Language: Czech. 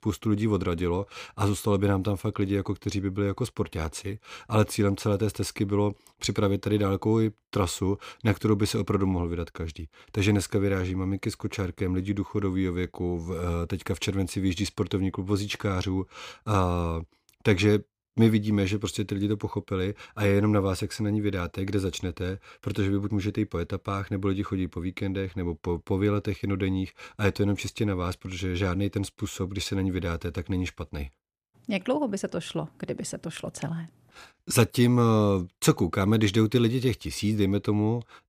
lidí odradilo a zůstalo by nám tam fakt lidi, jako kteří by byli jako sportáci. Ale cílem celé té stezky bylo připravit tady dálkou i trasu, na kterou by se opravdu mohl vydat každý. Takže dneska vyráží maminky s kočárkem, lidi důchodového věku, teďka v červenci vyjíždí sportovní klub vozíčkářů. Takže my vidíme, že prostě ty lidi to pochopili a je jenom na vás, jak se na ní vydáte, kde začnete, protože vy buď můžete i po etapách, nebo lidi chodí po víkendech, nebo po, po věletech jednodenních a je to jenom čistě na vás, protože žádný ten způsob, když se na ní vydáte, tak není špatný. Jak dlouho by se to šlo, kdyby se to šlo celé? Zatím, co koukáme, když jdou ty lidi těch tisíc, dejme tomu,